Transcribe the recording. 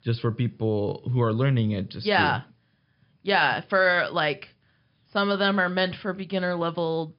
just for people who are learning it just yeah to... yeah for like some of them are meant for beginner level